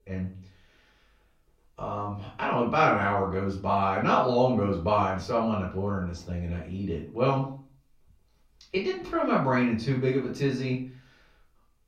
and um, I don't know, about an hour goes by, not long goes by, and so I wind up ordering this thing and I eat it. Well, it didn't throw my brain in too big of a tizzy.